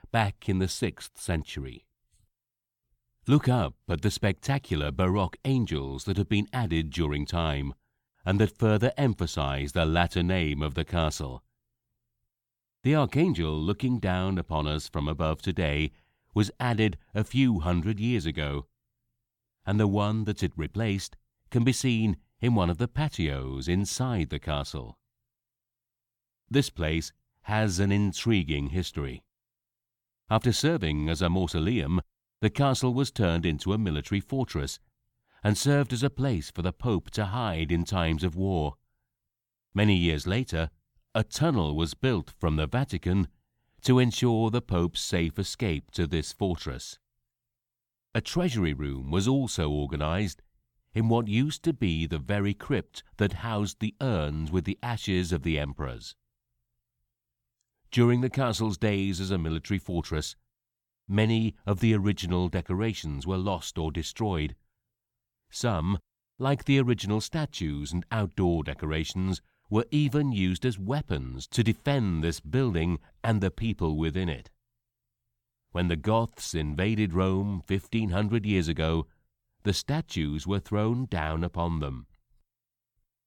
back in the 6th century. Look up at the spectacular Baroque angels that have been added during time and that further emphasize the latter name of the castle. The archangel looking down upon us from above today was added a few hundred years ago, and the one that it replaced can be seen in one of the patios inside the castle. This place has an intriguing history. After serving as a mausoleum, the castle was turned into a military fortress and served as a place for the Pope to hide in times of war. Many years later, a tunnel was built from the Vatican to ensure the Pope's safe escape to this fortress. A treasury room was also organized in what used to be the very crypt that housed the urns with the ashes of the emperors. During the castle's days as a military fortress, many of the original decorations were lost or destroyed. Some, like the original statues and outdoor decorations, were even used as weapons to defend this building and the people within it. When the Goths invaded Rome 1500 years ago, the statues were thrown down upon them.